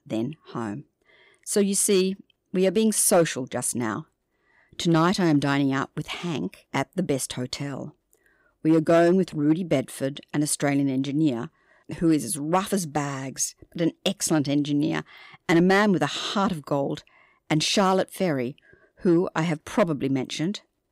then home. So you see, we are being social just now. Tonight I am dining out with Hank at the best hotel. We are going with Rudy Bedford, an Australian engineer, who is as rough as bags, but an excellent engineer, and a man with a heart of gold, and Charlotte Ferry, who I have probably mentioned.